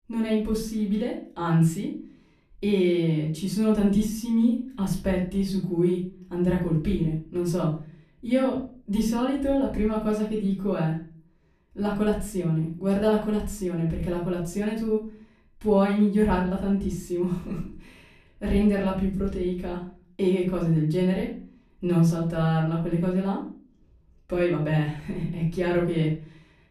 Non è impossibile, anzi, e ci sono tantissimi aspetti su cui andrà a colpire, non so. Io di solito la prima cosa che dico è la colazione, guarda la colazione, perché la colazione tu puoi migliorarla tantissimo. Renderla più proteica e cose del genere. Non saltarla quelle cose là. Poi vabbè, è chiaro che